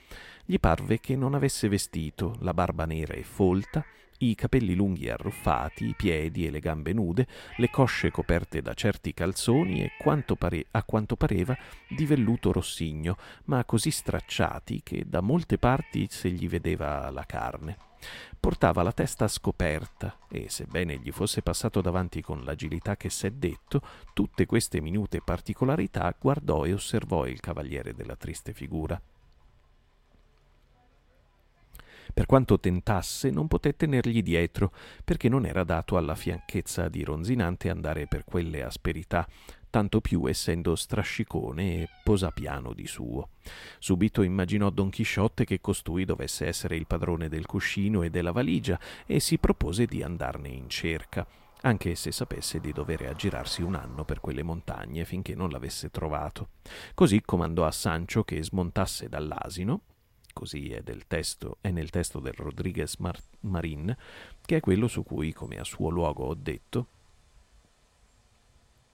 Gli parve che non avesse vestito la barba nera e folta, i capelli lunghi e arruffati, i piedi e le gambe nude, le cosce coperte da certi calzoni e quanto pare, a quanto pareva di velluto rossigno, ma così stracciati che da molte parti se gli vedeva la carne. Portava la testa scoperta e, sebbene gli fosse passato davanti con l'agilità che s'è detto, tutte queste minute particolarità guardò e osservò il cavaliere della triste figura. Per quanto tentasse non poté tenergli dietro, perché non era dato alla fianchezza di Ronzinante andare per quelle asperità tanto più essendo strascicone e posapiano di suo. Subito immaginò Don Chisciotte che costui dovesse essere il padrone del cuscino e della valigia e si propose di andarne in cerca, anche se sapesse di dovere aggirarsi un anno per quelle montagne finché non l'avesse trovato. Così comandò a Sancho che smontasse dall'asino, così è, del testo, è nel testo del Rodriguez Marin, che è quello su cui, come a suo luogo ho detto,